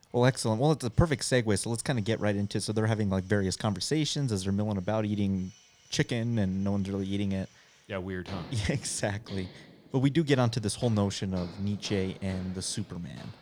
Well, excellent. Well, it's a perfect segue. So let's kind of get right into it. So they're having like various conversations as they're milling about eating chicken and no one's really eating it. Yeah, weird, huh? Yeah, exactly. But we do get onto this whole notion of Nietzsche and the superman.